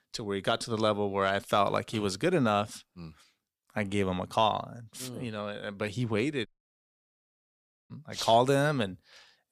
to where he got to the level where i felt like he was good enough mm. I gave him a call, and, mm. you know, but he waited, um, I called him. And